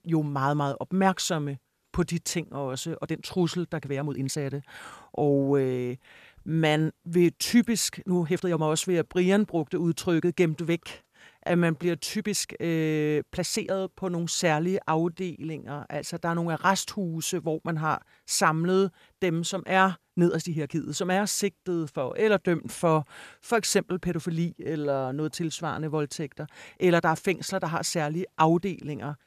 jo meget, meget opmærksomme på de ting også, og den trussel, der kan være mod indsatte. Og øh, man vil typisk, nu hæftede jeg mig også ved, at Brian brugte udtrykket gemt væk, at man bliver typisk øh, placeret på nogle særlige afdelinger. Altså, der er nogle arresthuse, hvor man har samlet dem, som er nederst i hierarkiet, som er sigtet for eller dømt for for eksempel pædofili eller noget tilsvarende voldtægter, eller der er fængsler, der har særlige afdelinger